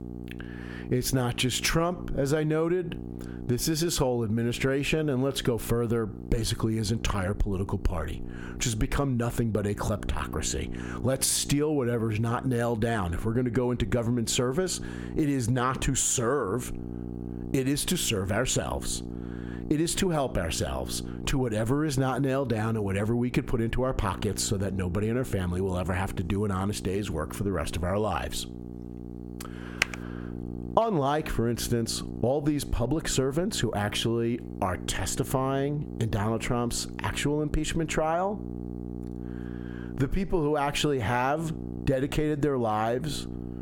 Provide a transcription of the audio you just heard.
It's not just Trump, as I noted. This is his whole administration, and let's go further, basically his entire political party. Which has become nothing but a kleptocracy. Let's steal whatever is not nailed down. If we're going to go into government service, it is not to serve. It is to serve ourselves. It is to help ourselves to whatever is not nailed down and whatever we could put into our pockets so that nobody in our family will ever have to do an honest day's work for the rest of our lives. Unlike, for instance, all these public servants who actually. Are testifying in Donald Trump's actual impeachment trial? The people who actually have dedicated their lives